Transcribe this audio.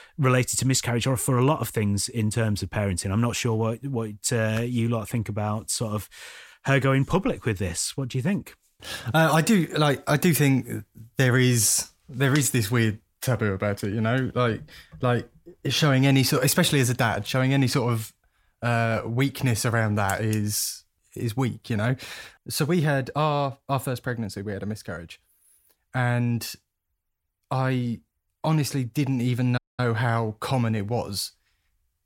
Related to miscarriage, or for a lot of things in terms of parenting, I'm not sure what what uh, you lot think about sort of her going public with this. What do you think? Uh, I do like. I do think there is there is this weird taboo about it, you know. Like like showing any sort, especially as a dad, showing any sort of uh, weakness around that is is weak, you know. So we had our our first pregnancy, we had a miscarriage, and I. Honestly, didn't even know how common it was